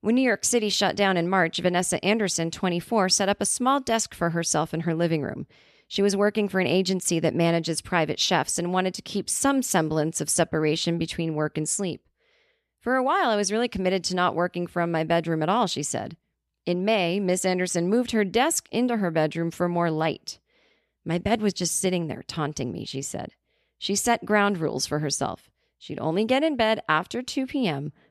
When New York City shut down in March, Vanessa Anderson, 24, set up a small desk for herself in her living room. She was working for an agency that manages private chefs and wanted to keep some semblance of separation between work and sleep. For a while, I was really committed to not working from my bedroom at all, she said. In May, Miss Anderson moved her desk into her bedroom for more light. My bed was just sitting there taunting me, she said. She set ground rules for herself. She'd only get in bed after 2 p.m.,